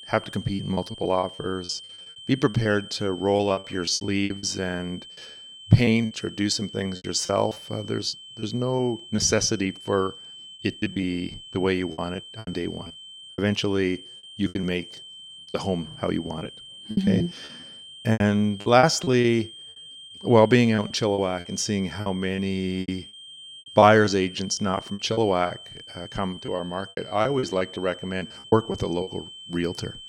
have to compete in multiple offers. Be prepared to roll up your sleeves and paint or do some things yourself uh, there's there's no necessity for it to be the way you want it on day one eventually you can make the home how you want it okay mm-hmm. and lastly while being out in chilliwack and seeing how many buyers agents not from chilliwack uh, come to our market i always like to recommend work with a local realtor